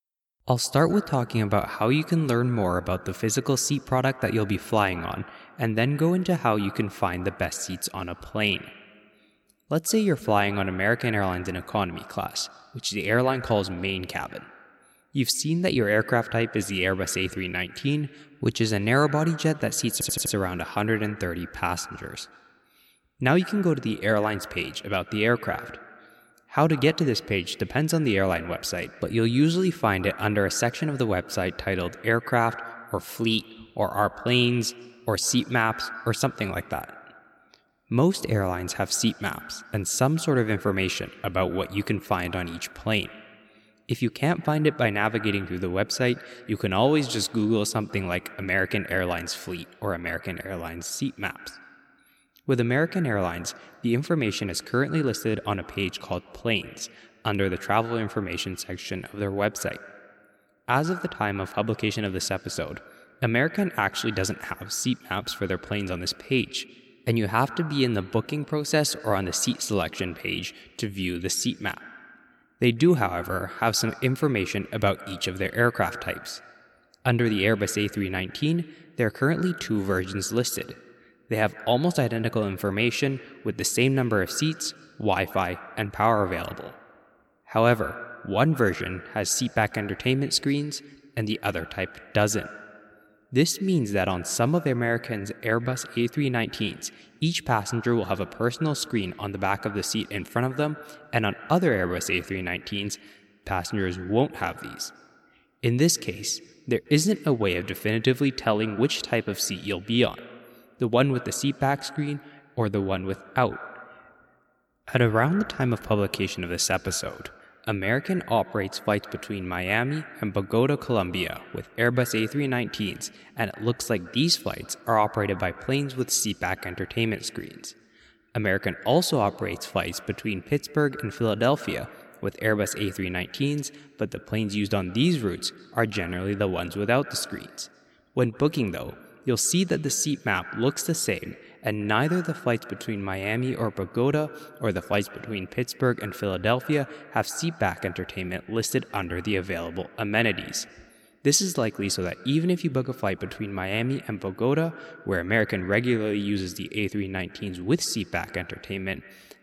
I'll start with talking about how you can learn more about the physical seat product that you'll be flying on, and then go into how you can find the best seats on a plane. Let's say you're flying on American Airlines in economy class, which the airline calls main cabin. You've seen that your aircraft type is the Airbus A319, which is a narrowbody jet that seats around 130 passengers. Now you can go to the airlines page about the aircraft. How to get to this page depends on the airline website, but you'll usually find it under a section of the website titled Aircraft, or Fleet, or Our Planes, or Seat Maps, or something like that. Most airlines have seat maps and some sort of information about what you can find on each plane. If you can't find it by navigating through the website, you can always just Google something like American Airlines Fleet or American Airlines Seat Maps. With American Airlines, the information is currently listed on a page called Planes under the Travel Information section of their website. As of the time of publication of this episode, American actually doesn't have seat maps for their planes on this page, and you have to be in the booking process or on the seat selection page to view the seat map. They do, however, have some information about each of their aircraft types. Under the Airbus A319, there are currently two versions listed. They have almost identical information with the same number of seats, Wi-Fi, and power available. However, one version has seatback entertainment screens and the other type doesn't. This means that on some of the Americans' Airbus A319s, each passenger will have a personal screen on the back of the seat in front of them, and on other Airbus A319s, passengers won't have these. In this case, there isn't a way of definitively telling which type of seat you'll be on the one with the seatback screen or the one without at around the time of publication of this episode american operates flights between miami and bogota colombia with airbus a319s and it looks like these flights are operated by planes with seatback entertainment screens american also operates flights between pittsburgh and philadelphia with airbus a319s but the planes used on these routes are generally the ones without the screens when booking though You'll see that the seat map looks the same and neither the flights between Miami or Bogota or the flights between Pittsburgh and Philadelphia have seatback entertainment listed under the available amenities. This is likely so that even if you book a flight between Miami and Bogota where American regularly uses the A319s with seatback entertainment,